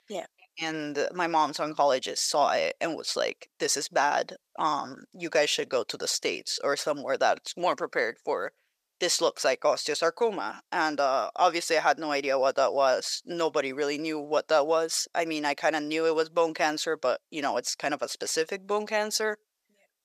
yeah, And my mom's oncologist saw it and was like, "This is bad. Um, you guys should go to the states or somewhere that's more prepared for this looks like osteosarcoma." And uh, obviously, I had no idea what that was. Nobody really knew what that was. I mean, I kind of knew it was bone cancer, but you know, it's kind of a specific bone cancer.